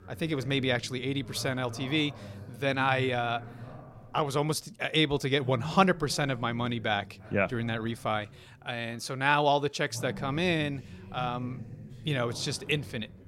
I think it was maybe actually eighty percent LTV. Then I, uh, I was almost able to get one hundred percent of my money back yeah. during that refi, and so now all the checks that come in, um, you know, it's just infinite